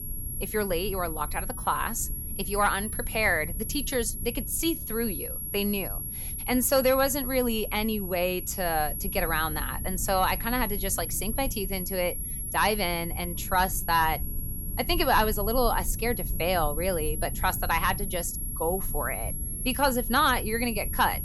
if you're late you are locked out of the class if you are unprepared the teachers they could see through you they knew and so there wasn't really any way to to get around that and so i kind of had to just like sink my teeth into it dive in and trust that i think it, i was a little i scared to fail really but trust that i had to just go for it because if not you're going to get cut